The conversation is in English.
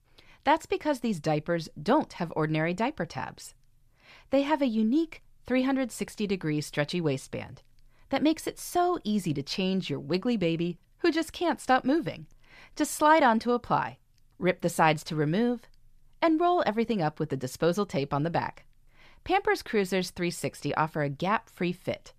That's because these diapers don't have ordinary diaper tabs. They have a unique 360 degree stretchy waistband that makes it so easy to change your wiggly baby. Who just can't stop moving? Just slide on to apply, rip the sides to remove, and roll everything up with the disposal tape on the back. Pampers Cruisers 360 offer a gap free fit